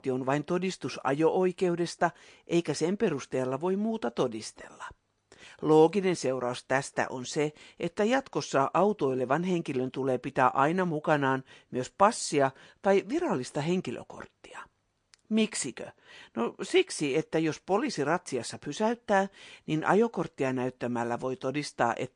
on vain todistus ajo-oikeudesta, eikä sen perusteella voi muuta todistella. Looginen seuraus tästä on se, että jatkossa autoilevan henkilön tulee pitää aina mukanaan myös passia tai virallista henkilökorttia. Miksikö? No siksi, että jos poliisi ratsiassa pysäyttää, niin ajokorttia näyttämällä voi todistaa,